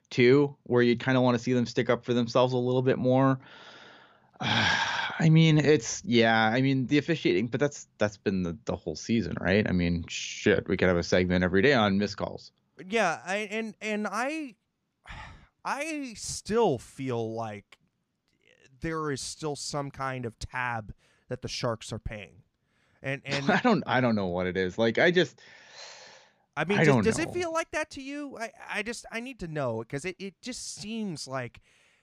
two where you would kind of want to see them stick up for themselves a little bit more. Uh, I mean, it's yeah, I mean the officiating, but that's that's been the, the whole season, right? I mean, shit, we could have a segment every day on miscalls. Yeah, I and and I I still feel like there is still some kind of tab that the sharks are paying. And and I don't I don't know what it is. Like I just i mean I don't does, does it feel like that to you i, I just i need to know because it, it just seems like